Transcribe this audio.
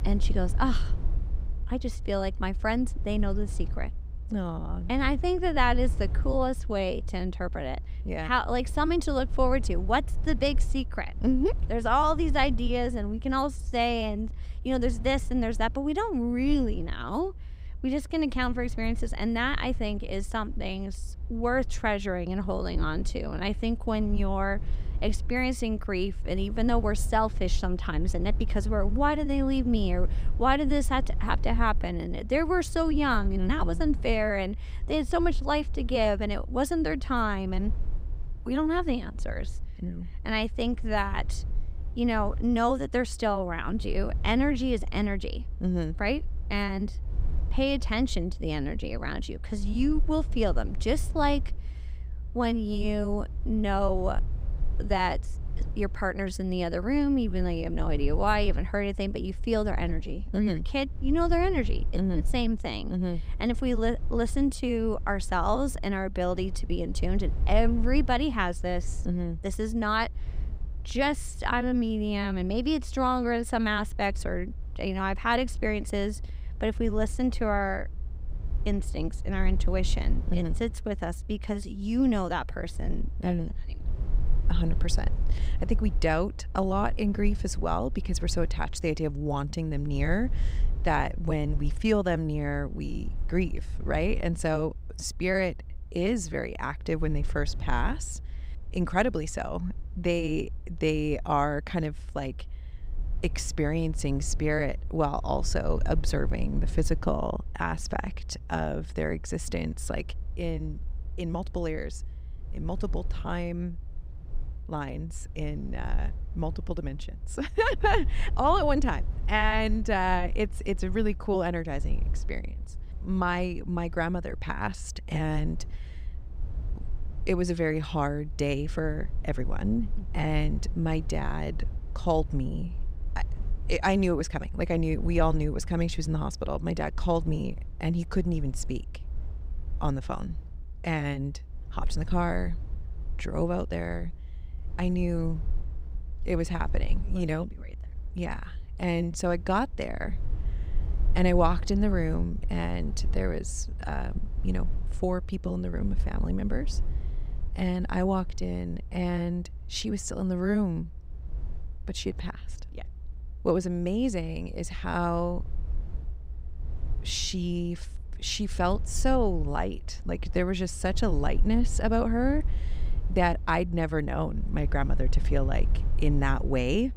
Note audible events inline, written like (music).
And she goes, "Ah, oh, I just feel like my friends, they know the secret. Aww. And I think that that is the coolest way to interpret it. Yeah. How, like something to look forward to. What's the big secret? Mm-hmm. There's all these ideas, and we can all say, and, you know, there's this and there's that, but we don't really know. We just can account for experiences. And that, I think, is something worth treasuring and holding on to. And I think when you're experiencing grief, and even though we're selfish sometimes in it, because we're, why did they leave me? Or why did this have to, have to happen? And they were so young, and mm-hmm. that wasn't fair. And they had so much life to give, and it wasn't their time. And we don't have the answers. Mm-hmm. And I think that, you know, know that they're still around you. Energy is energy, mm-hmm. right? And. Pay attention to the energy around you because you will feel them. Just like when you know that your partner's in the other room, even though you have no idea why, you haven't heard anything, but you feel their energy. Your mm-hmm. like kid, you know their energy. Mm-hmm. It's the Same thing. Mm-hmm. And if we li- listen to ourselves and our ability to be in attuned, and everybody has this. Mm-hmm. This is not just I'm a medium, and maybe it's stronger in some aspects or. You know, I've had experiences, but if we listen to our instincts and our intuition, mm-hmm. it sits with us because you know that person. Mm-hmm. 100%. I think we doubt a lot in grief as well because we're so attached to the idea of wanting them near that when we feel them near, we grieve, right? And so spirit is very active when they first pass, incredibly so. They They are kind of like, Experiencing spirit while also observing the physical aspect of their existence, like in in multiple layers, in multiple time lines, in uh, multiple dimensions, (laughs) all at one time, and uh, it's it's a really cool, energizing experience. My my grandmother passed, and it was a very hard day for everyone. Okay. And my dad called me. I knew it was coming. like I knew we all knew it was coming. She was in the hospital. My dad called me, and he couldn't even speak on the phone and hopped in the car, drove out there. I knew it was happening, you, you know, be right there. yeah. And so I got there, and I walked in the room and there was um, you know, four people in the room of family members. And I walked in, and she was still in the room, but she had passed, yeah what was amazing is how she she felt so light like there was just such a lightness about her that i'd never known my grandmother to feel like in that way